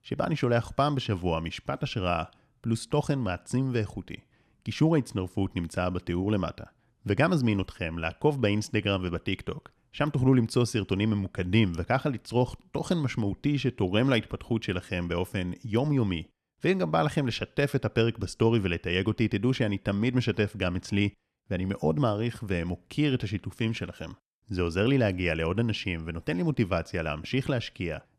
שבה אני שולח פעם בשבוע משפט השראה, פלוס תוכן מעצים ואיכותי. קישור ההצטרפות נמצא בתיאור למטה, וגם אזמין אתכם לעקוב באינסטגרם ובטיקטוק, שם תוכלו למצוא סרטונים ממוקדים, וככה לצרוך תוכן משמעותי שתורם להתפתחות שלכם באופן יומיומי. ואם גם בא לכם לשתף את הפרק בסטורי ו ואני מאוד מעריך ומוקיר את השיתופים שלכם. זה עוזר לי להגיע לעוד אנשים ונותן לי מוטיבציה להמשיך להשקיע